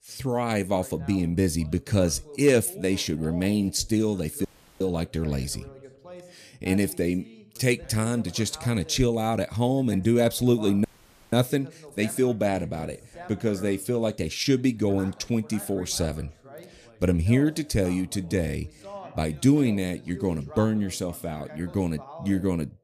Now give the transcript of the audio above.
thrive off of being busy because if they should remain still they feel like they're lazy. And if they take time to just kind of chill out at home and do absolutely nothing, they feel bad about it because they feel like they should be going 24/7. But I'm here to tell you today by doing that you're going to burn yourself out. You're going to you're going to